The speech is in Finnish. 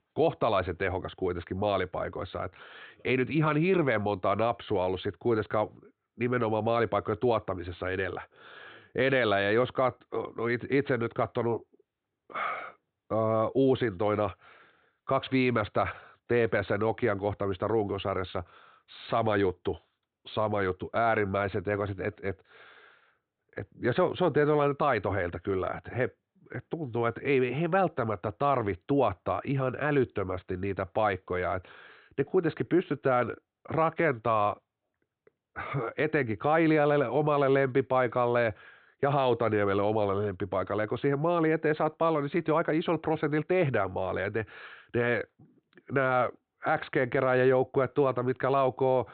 kohtalaisen tehokas kuitenkin maalipaikoissa. Et ei nyt ihan hirveän montaa napsua ollut sitten kuitenkaan nimenomaan maalipaikkojen tuottamisessa edellä. edellä. Ja jos kat, no it, itse nyt katsonut uh, uusintoina kaksi viimeistä TPS ja Nokian kohtaamista runkosarjassa, sama juttu, sama juttu, äärimmäisen tehokas. Et, et, et, ja se on, se on tietynlainen taito heiltä kyllä, että he et tuntuu, että ei he välttämättä tarvitse tuottaa ihan älyttömästi niitä paikkoja. Et ne kuitenkin pystytään rakentamaan etenkin Kailijalle omalle lempipaikalle ja Hautaniemelle omalle lempipaikalle. Ja kun siihen maaliin eteen saat pallon, niin sitten jo aika isolla prosentilla tehdään maalia. Nämä nämä xg joukkueet tuolta, mitkä laukoo,